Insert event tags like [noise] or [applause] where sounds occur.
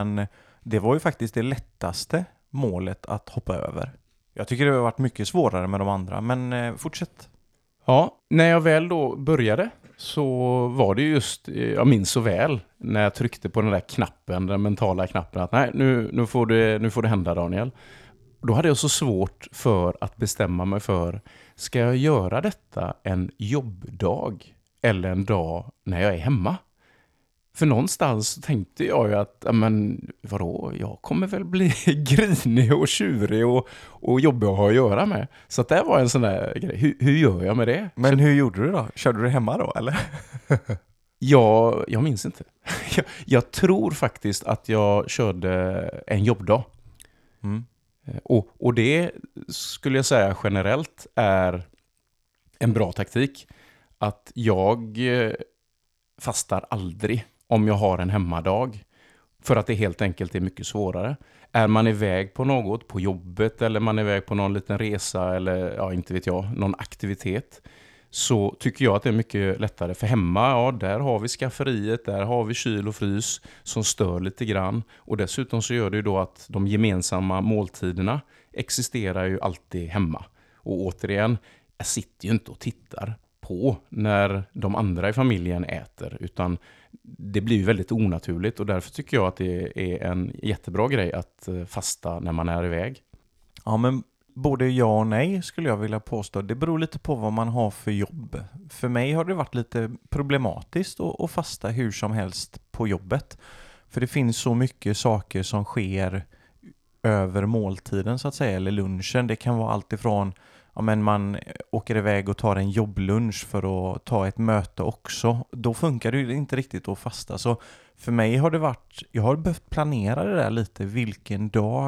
det var ju faktiskt det lättaste målet att hoppa över. Jag tycker det har varit mycket svårare med de andra, men fortsätt. Ja, när jag väl då började så var det just, jag minns så väl, när jag tryckte på den där knappen, den mentala knappen, att nej, nu, nu, får det, nu får det hända, Daniel. Då hade jag så svårt för att bestämma mig för, ska jag göra detta en jobbdag eller en dag när jag är hemma? För någonstans tänkte jag ju att, men jag kommer väl bli grinig och tjurig och, och jobbig att ha att göra med. Så att det här var en sån där hur, hur gör jag med det? Men Kör... hur gjorde du det då? Körde du hemma då, eller? [laughs] ja, jag minns inte. Jag, jag tror faktiskt att jag körde en jobbdag. Mm. Och, och det skulle jag säga generellt är en bra taktik. Att jag fastar aldrig om jag har en hemmadag. För att det helt enkelt är mycket svårare. Är man iväg på något, på jobbet eller man är iväg på någon liten resa eller, ja inte vet jag, någon aktivitet. Så tycker jag att det är mycket lättare för hemma, ja där har vi skafferiet, där har vi kyl och frys som stör lite grann. Och dessutom så gör det ju då att de gemensamma måltiderna existerar ju alltid hemma. Och återigen, jag sitter ju inte och tittar på när de andra i familjen äter, utan det blir väldigt onaturligt och därför tycker jag att det är en jättebra grej att fasta när man är iväg. Ja, men både ja och nej skulle jag vilja påstå. Det beror lite på vad man har för jobb. För mig har det varit lite problematiskt att fasta hur som helst på jobbet. För det finns så mycket saker som sker över måltiden så att säga, eller lunchen. Det kan vara allt ifrån... Om ja, man åker iväg och tar en jobblunch för att ta ett möte också, då funkar det ju inte riktigt att fasta. Så för mig har det varit, jag har behövt planera det där lite, vilken